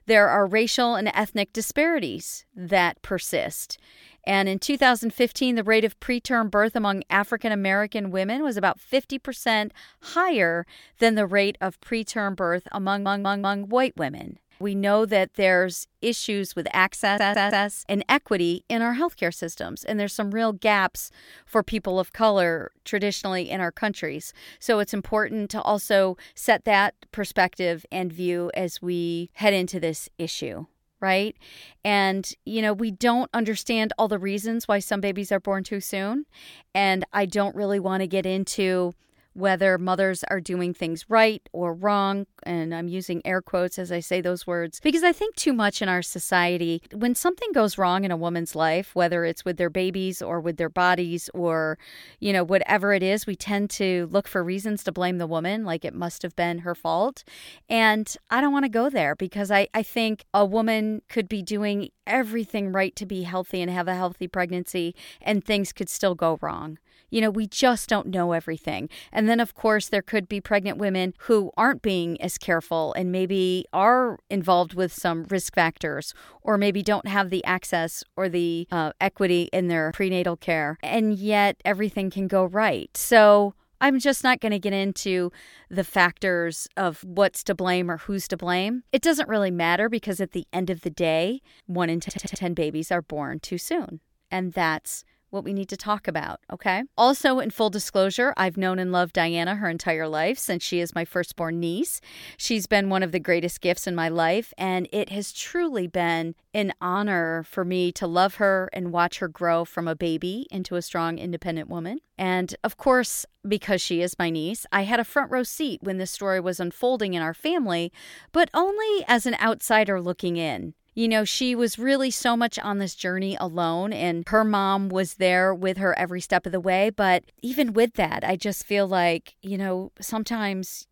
there are racial and ethnic disparities that persist. And in 2015 the rate of preterm birth among African American women was about 50% higher than the rate of preterm birth among white women. We know that there's issues with access and equity in our healthcare systems and there's some real gaps for people of color traditionally in our countries. So it's important to also set that perspective and view as we head into this issue. Right. And, you know, we don't understand all the reasons why some babies are born too soon. And I don't really want to get into whether mothers are doing things right or wrong and i'm using air quotes as i say those words because i think too much in our society when something goes wrong in a woman's life whether it's with their babies or with their bodies or you know whatever it is we tend to look for reasons to blame the woman like it must have been her fault and i don't want to go there because i, I think a woman could be doing everything right to be healthy and have a healthy pregnancy and things could still go wrong you know, we just don't know everything. And then, of course, there could be pregnant women who aren't being as careful and maybe are involved with some risk factors or maybe don't have the access or the uh, equity in their prenatal care. And yet, everything can go right. So, I'm just not going to get into the factors of what's to blame or who's to blame. It doesn't really matter because, at the end of the day, one in 10 babies are born too soon. And that's. What we need to talk about, okay? Also, in full disclosure, I've known and loved Diana her entire life since she is my firstborn niece. She's been one of the greatest gifts in my life, and it has truly been an honor for me to love her and watch her grow from a baby into a strong, independent woman. And of course, because she is my niece, I had a front row seat when this story was unfolding in our family, but only as an outsider looking in. You know, she was really so much on this journey alone, and her mom was there with her every step of the way. But even with that, I just feel like you know, sometimes